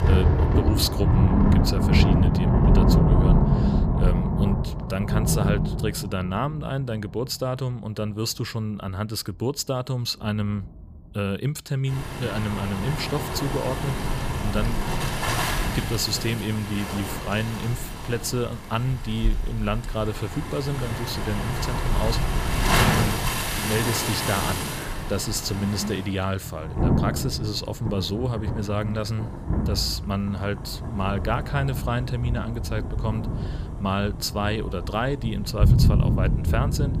Berufsgruppen gibt es ja verschiedene, die mit dazugehören. Ähm, und dann kannst du halt trägst du deinen Namen ein, dein Geburtsdatum und dann wirst du schon anhand des Geburtsdatums einem äh, Impftermin, einem, einem Impfstoff zugeordnet und dann gibt das System eben die, die freien Impfplätze an, die im Land gerade verfügbar sind. Dann suchst du dir ein Impfzentrum aus und meldest dich da an. Das ist zumindest der Idealfall. In der Praxis ist es offenbar so, habe ich mir sagen lassen, dass man halt mal gar keine freien Termine angezeigt bekommt, mal zwei oder drei, die im Zweifelsfall auch weit entfernt sind.